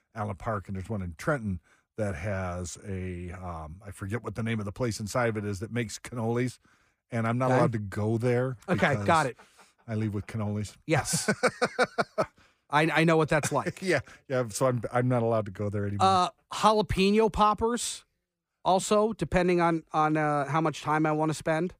Allen Park and there's one in Trenton that has a, um, I forget what the name of the place inside of it is, that makes cannolis. And I'm not okay. allowed to go there. Okay, got it. I leave with cannolis. Yes. I, I know what that's like. yeah. Yeah. So I'm, I'm not allowed to go there anymore. Uh, jalapeno poppers also, depending on, on uh, how much time I want to spend.